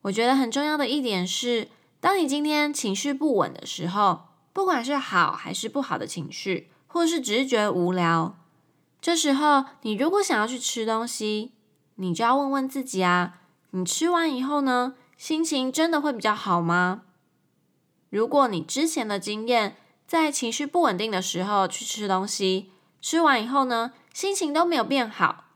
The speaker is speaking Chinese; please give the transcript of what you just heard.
我觉得很重要的一点是，当你今天情绪不稳的时候，不管是好还是不好的情绪，或是直觉无聊，这时候你如果想要去吃东西。你就要问问自己啊，你吃完以后呢，心情真的会比较好吗？如果你之前的经验，在情绪不稳定的时候去吃东西，吃完以后呢，心情都没有变好